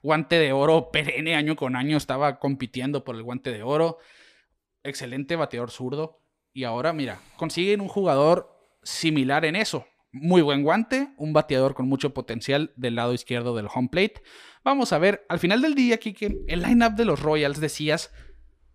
guante de oro perenne, año con año estaba compitiendo por el guante de oro, excelente bateador zurdo y ahora mira, consiguen un jugador similar en eso. Muy buen guante, un bateador con mucho potencial del lado izquierdo del home plate. Vamos a ver, al final del día, Kike, el line-up de los Royals, decías,